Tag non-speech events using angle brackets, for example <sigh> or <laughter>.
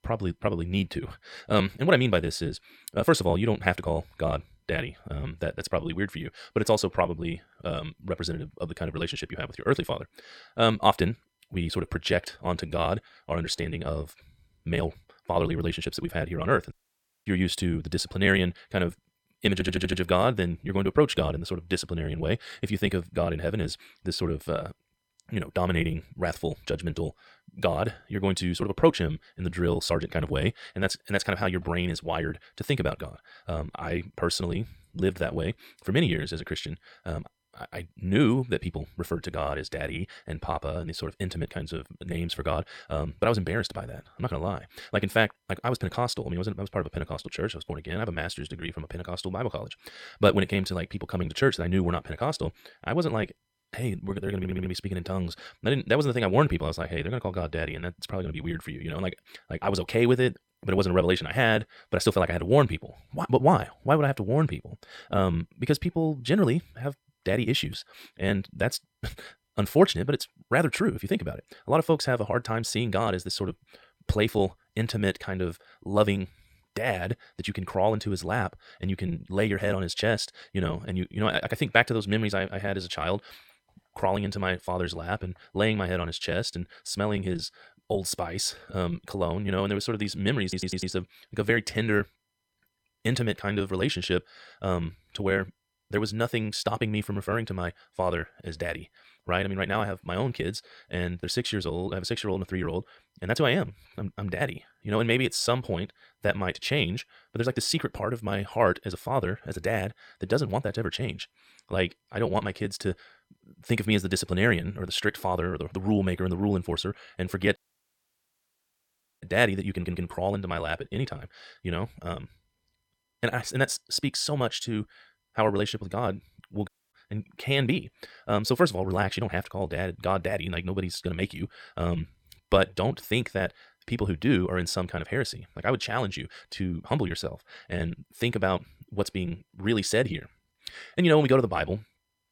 probably probably need to. Um, and what I mean by this is, uh, first of all, you don't have to call God Daddy. Um, that that's probably weird for you, but it's also probably um, representative of the kind of relationship you have with your earthly father. Um, often we sort of project onto god our understanding of male fatherly relationships that we've had here on earth and you're used to the disciplinarian kind of image of god then you're going to approach god in the sort of disciplinarian way if you think of god in heaven as this sort of uh, you know dominating wrathful judgmental god you're going to sort of approach him in the drill sergeant kind of way, and that's and that's kind of how your brain is wired to think about God. Um, I personally lived that way for many years as a Christian. Um, I, I knew that people referred to God as Daddy and Papa and these sort of intimate kinds of names for God, um, but I was embarrassed by that. I'm not going to lie. Like in fact like I was pentecostal I mean I wasn't I was part of a pentecostal church I was born again I have a masters degree from a pentecostal bible college but when it came to like people coming to church that I knew were not pentecostal I wasn't like hey we're, they're going to be speaking in tongues that didn't that wasn't the thing I warned people I was like hey they're going to call God daddy and that's probably going to be weird for you you know and like like I was okay with it but it wasn't a revelation I had but I still felt like I had to warn people what but why why would I have to warn people? Um, because people generally have daddy issues. And that's <laughs> unfortunate, but it's rather true if you think about it. A lot of folks have a hard time seeing God as this sort of playful, intimate, kind of loving dad. That you can crawl into his lap, and you can lay your head on his chest, you know. And you, you know, I, I think back to those memories I, I had as a child, crawling into my father's lap and laying my head on his chest and smelling his old spice um, cologne, you know. And there was sort of these memories of like a very tender, intimate kind of relationship, um, to where there was nothing stopping me from referring to my father as daddy right i mean right now i have my own kids and they're 6 years old i have a 6 year old and a 3 year old and that's who i am i'm i'm daddy you know and maybe at some point that might change but there's like this secret part of my heart as a father as a dad that doesn't want that to ever change like i don't want my kids to think of me as the disciplinarian or the strict father or the, the rule maker and the rule enforcer and forget that daddy that you can crawl into my lap at any time you know um and I, and that s- speaks so much to how our relationship with God will go and can be um, so first of all relax you don't have to call dad god daddy like nobody's gonna make you um, but don't think that people who do are in some kind of heresy like i would challenge you to humble yourself and think about what's being really said here and you know when we go to the bible